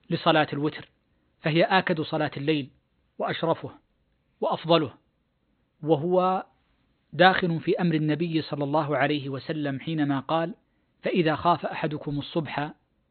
لصلاه الوتر فهي اكد صلاه الليل واشرفه وافضله وهو داخل في امر النبي صلى الله عليه وسلم حينما قال: فاذا خاف احدكم الصبح